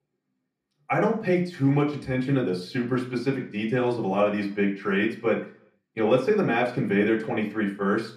I don't pay too much attention to the super specific details of a lot of these big trades, but, you know, let's say the Mavs convey their 23 first.